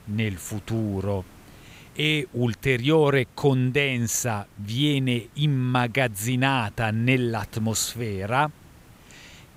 nel futuro e ulteriore condensa viene immagazzinata nell'atmosfera,